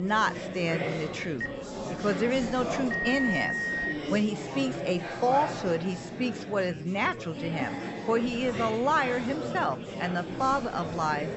not stand in the truth because there is no truth in him. When he speaks a falsehood, he speaks what is natural to him, for he is a liar himself and the father of lies